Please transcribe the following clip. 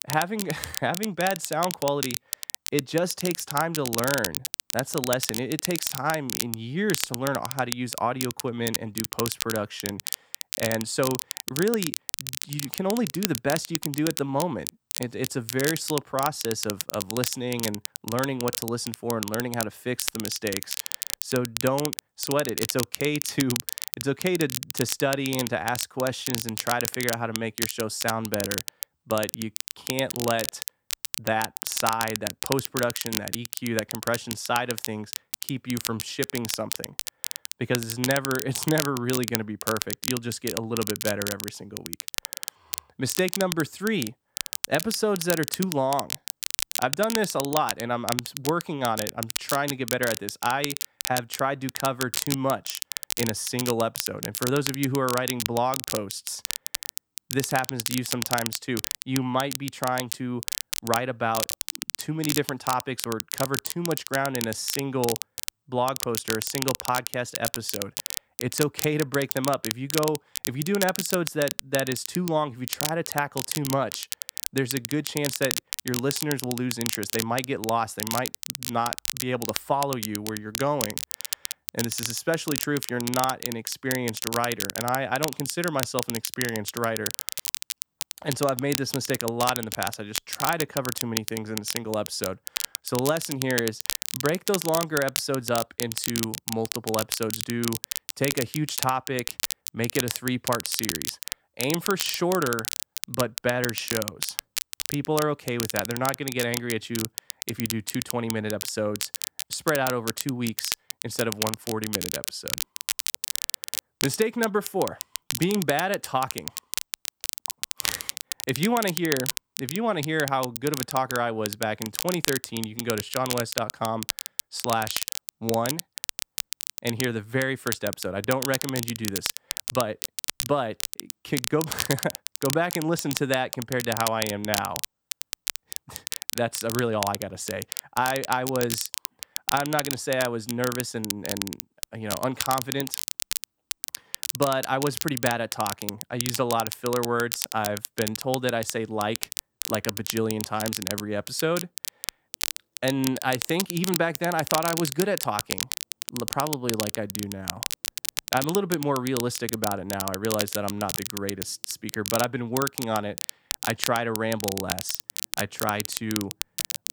Having having bad sound quality. It just takes time to learn. That's the lesson. It, it takes time in years to learn how to use audio equipment and do post-production. And so really, you can only do the best you can do at the moment. It, it's a very slow process of, of listening and learning what to listen for and learning how to fix the mistakes. So don't sweat it. It's okay to it's okay to to study and to ask questions and try to figure out how to make your show sound better, but you can't let that side that post-production that eq that compression side of things keep you from shipping something because it's never it's never really going to be perfect you'll just get a little bit better every single week mistake number three episodes that are too long i've done this a lot and I'm, I'm working on it i'm trying to get better at this i have tried to cover too much in a single episode and for those of you who are writing blog posts this happens to you sometimes too you might be trying to write about too many different topics or cover too much ground in a single blog post or a single podcast episode. It's okay to break them up. If you go if you do an episode that that is too long, if you try to tackle too much, there's a good chance that your listeners will lose interest. They might get lost. They might not be able to follow you where you're going. And this is especially true if you're not an experienced writer. And I, I don't consider myself an experienced writer. And so, I've made this mistake a lot in the past. I just try to cover too many things in a single episode. So, the lesson here is break those longer episodes up into multiple episodes. Do take a huge topic, make it a three part series. Aim for shorter but better shows. People are okay with that. They're not going to get angry at you if you do two 20 minute episodes spread out over two weeks instead of one 40 minute episode. Mistake number four being bad at talking. if you want to hear if you want to hear how good of a talker i was back in 2013 you can go to seanwest.com slash one and hear the very first episode i don't recommend you do this but but go, go back and listen to that compared to how i am now that's really all i got to say i i was i'm not going to say i was nervous and and you know unconfident but i was pretty bad at talking i used a lot of filler words i've been told that i say like like a bajillion times in every episode and i think even back then i thought i was good at talking probably like i do now i'm a little bit more realistic about it now i realize that i'm not the greatest speaker but i've been working on it i try to ramble less i try to